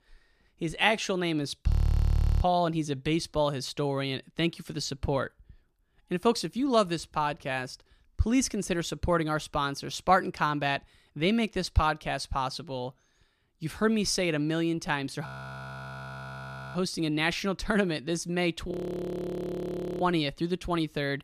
His actual name is Paul, and he's a baseball historian. Thank you for the support. And folks, if you love this podcast, please consider supporting our sponsor, Spartan Combat. They make this podcast possible. You've heard me say it a million times. They're hosting a national tournament this May 20th through the 23rd.